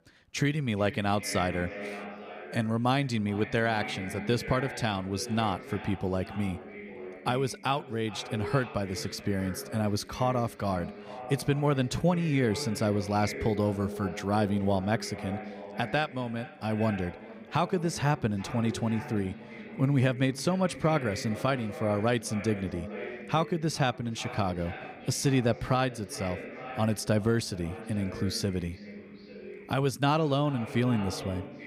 treating me like an outsider and reminding me with their actions that this part of town was not for people like me. I was outraged and hurt by this experience, and I was caught off guard. It's been more than 20 years since I was last pulled over for driving while Mexican. At that moment, I wondered how could this happen in 2023 when we have made so much progress in fighting for our rights and dignity? How could this happen in Chicago, a city that prides itself on its diversity and inclusivity? I was not alone in feeling this way.